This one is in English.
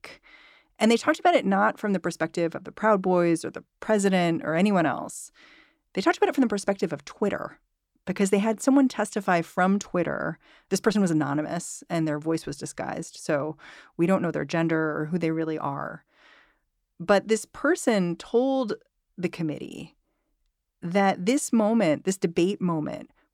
and they talked about it not from the perspective of the proud boys or the president or anyone else they talked about it from the perspective of twitter because they had someone testify from Twitter. This person was anonymous and their voice was disguised, so we don't know their gender or who they really are. But this person told the committee that this moment, this debate moment,